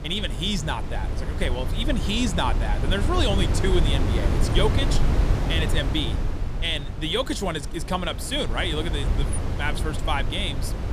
and even he's not that. I was like, okay, well, if even he's not that, then there's really only two in the NBA. It's Jokic, and it's Embiid. And the Jokic one is, is coming up soon, right? You look at the the Mavs' first five games,